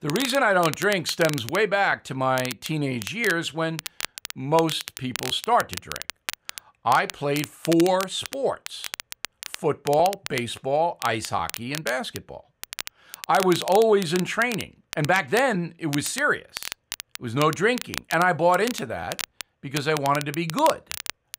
the reason i don't drink stems way back to my teenage years when most people start to drink i played four sports football baseball ice hockey and basketball I was always in training. And back then, it was serious. It was no drinking. And I bought into that because I wanted to be good.